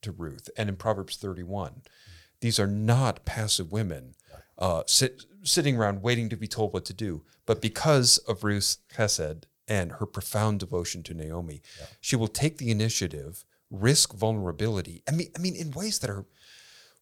to Ruth. And in Proverbs thirty-one, mm. these are not passive women right. uh, sit, sitting around waiting to be told what to do. But because of Ruth's chesed and her profound devotion to Naomi, yeah. she will take the initiative, risk vulnerability. I mean, I mean, in ways that are